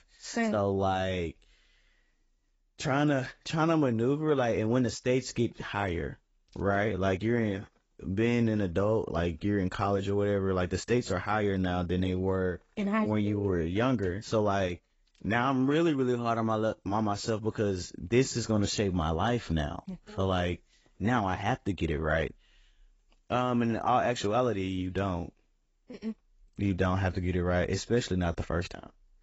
Same. So like, trying to trying to maneuver like, and when the states get higher, right? Like you're in being an adult, like you're in college or whatever. Like the states are higher now than they were in high when state. you were younger. So like, now I'm really really hard on my on myself because this is going to shape my life now. Mm-hmm. So like, now I have to get it right. Um, and in all actuality, you don't, Mm-mm. you don't have to get it right, especially not the first time.